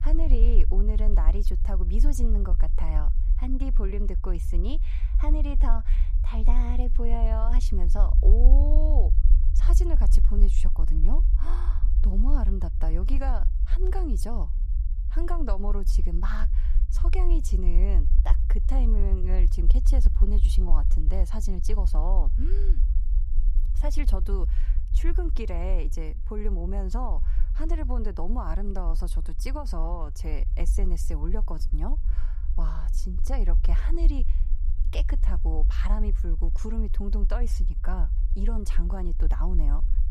하늘이 오늘은 날이 좋다고 미소 짓는 것 같아요. 한디 볼륨 듣고 있으니 하늘이 더 달달해 보여요. 하시면서, 오! 사진을 같이 보내주셨거든요. 허, 너무 아름답다. 여기가 한강이죠. 한강 너머로 지금 막 석양이 지는 딱그 타이밍을 지금 캐치해서 보내주신 것 같은데 사진을 찍어서 사실 저도 출근길에 이제 볼륨 오면서 하늘을 보는데 너무 아름다워서 저도 찍어서 제 SNS에 올렸거든요. 와 진짜 이렇게 하늘이 깨끗하고 바람이 불고 구름이 동동 떠 있으니까. 이런 장관이 또 나오네요.